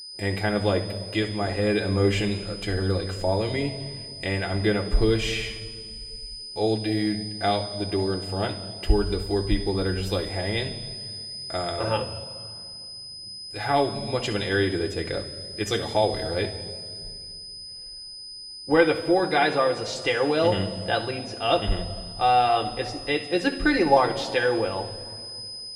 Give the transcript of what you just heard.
and kind of like give my head a motion to her to like follow me and i'm gonna push old dude out the door in front toward the four people that are just like hanging uh uh-huh. how much of an area do they take up it's like a hallway right where the four guys are is a stairwell mm-hmm. that leads up mm-hmm. um it's it's a pretty large stairwell